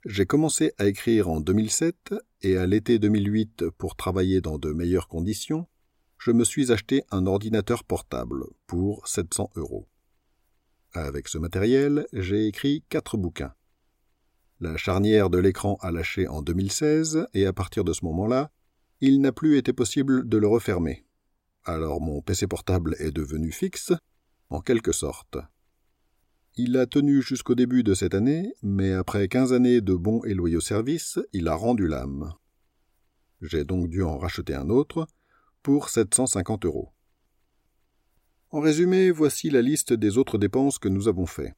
J'ai commencé à écrire en 2007 et à l'été 2008, pour travailler dans de meilleures conditions, je me suis acheté un ordinateur portable pour 700 euros. Avec ce matériel, j'ai écrit quatre bouquins. La charnière de l'écran a lâché en 2016 et à partir de ce moment-là, il n'a plus été possible de le refermer. Alors mon PC portable est devenu fixe, en quelque sorte. Il a tenu jusqu'au début de cette année, mais après 15 années de bons et loyaux services, il a rendu l'âme. J'ai donc dû en racheter un autre pour 750 euros. En résumé, voici la liste des autres dépenses que nous avons faites.